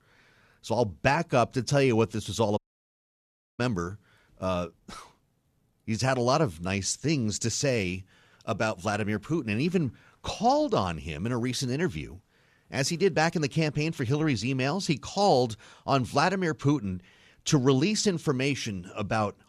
So I'll back up to tell you what this was all about. remember, uh, he's had a lot of nice things to say about Vladimir Putin. And even Called on him in a recent interview, as he did back in the campaign for Hillary's emails. He called on Vladimir Putin to release information about